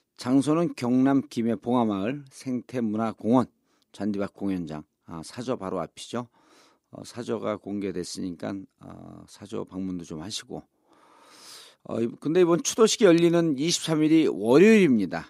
장소는 경남 김해 봉하마을 생태문화공원 잔디밭 공연장 아, 사저 바로 앞이죠. 어, 사저가 공개됐으니까 아, 사저 방문도 좀 하시고. 어, 근데 이번 추도식이 열리는 23일이 월요일입니다.